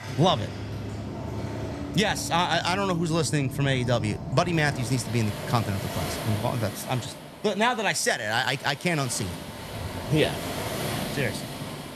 Love it. Yes, I-, I don't know who's listening from AEW. Buddy Matthews needs to be in the Continental Classic. I'm, calling- that's- I'm just. Now that I said it, I, I can't unsee it. Yeah. Seriously.